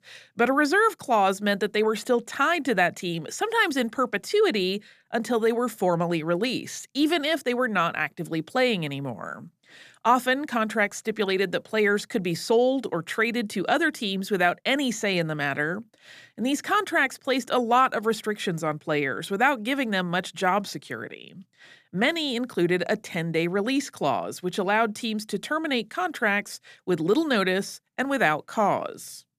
but a reserve clause meant that they were still tied to that team, sometimes in perpetuity, until they were formally released, even if they were not actively playing anymore. Often, contracts stipulated that players could be sold or traded to other teams without any say in the matter. And these contracts placed a lot of restrictions on players without giving them much job security. Many included a 10 day release clause, which allowed teams to terminate contracts with little notice and without cause.